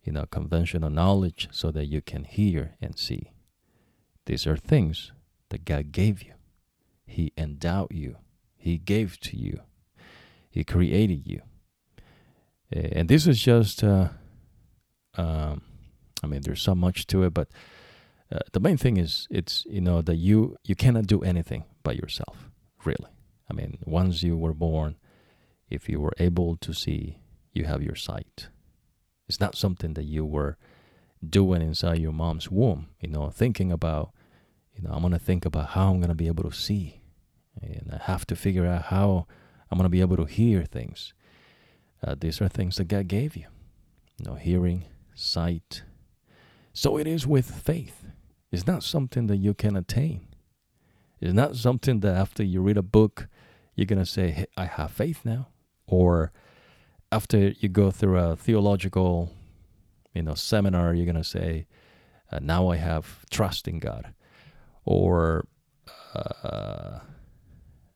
you know, conventional knowledge so that you can hear and see. these are things that god gave you. he endowed you. he gave to you. He created you, and this is just—I uh um I mean, there's so much to it. But uh, the main thing is, it's you know that you—you you cannot do anything by yourself, really. I mean, once you were born, if you were able to see, you have your sight. It's not something that you were doing inside your mom's womb. You know, thinking about—you know—I'm gonna think about how I'm gonna be able to see, and I have to figure out how. I'm gonna be able to hear things. Uh, these are things that God gave you, you know, hearing, sight. So it is with faith. It's not something that you can attain. It's not something that after you read a book, you're gonna say, hey, "I have faith now," or after you go through a theological, you know, seminar, you're gonna say, uh, "Now I have trust in God," or